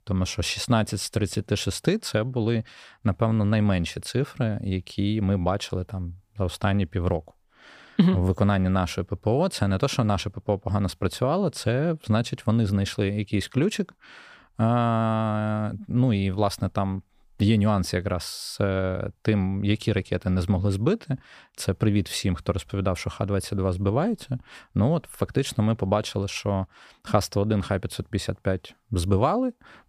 Тому що 16 з 36 це були, напевно, найменші цифри, які ми бачили там за останні півроку. У угу. виконанні нашої ППО, це не те, що наше ППО погано спрацювало, це значить, вони знайшли якийсь ключик. Ну і власне там є нюанс якраз з тим, які ракети не змогли збити. Це привіт всім, хто розповідав, що Х-22 збиваються. Ну, фактично, ми побачили, що Х-101, х 555 збивали